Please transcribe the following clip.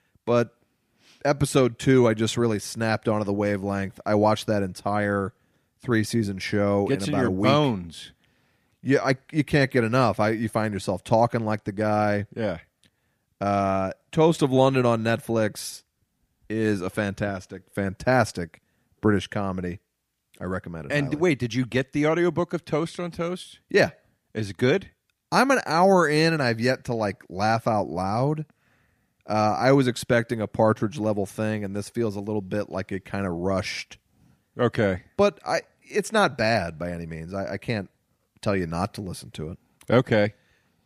but Episode two, I just really snapped onto the wavelength. I watched that entire three season show Gets in about in your a week. Bones. Yeah, I you can't get enough. I, you find yourself talking like the guy. Yeah. Uh, Toast of London on Netflix is a fantastic, fantastic British comedy. I recommend it. And highly. wait, did you get the audiobook of Toast on Toast? Yeah. Is it good? I'm an hour in and I've yet to like laugh out loud. Uh, I was expecting a partridge level thing, and this feels a little bit like it kind of rushed. Okay, but I—it's not bad by any means. I, I can't tell you not to listen to it. Okay,